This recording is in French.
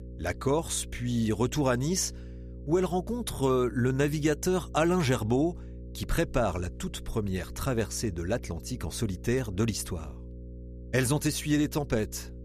la Corse, puis retour à Nice, où elles rencontrent le navigateur Alain Gerbeau, qui prépare la toute première traversée de l'Atlantique en solitaire de l'histoire. Elles ont essuyé les tempêtes,